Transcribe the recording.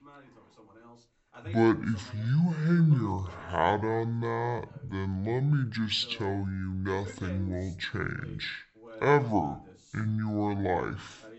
But if you hang your hat on that, then let me just tell you nothing will change ever in your life.